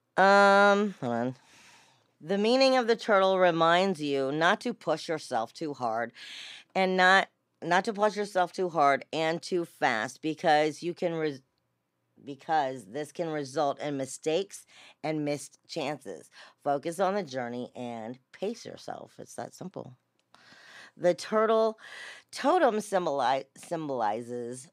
um hold on. the meaning of the turtle reminds you not to push yourself too hard and not not to push yourself too hard and too fast because you can re- because this can result in mistakes and missed chances. Focus on the journey and pace yourself. It's that simple. The turtle totem symbolize, symbolizes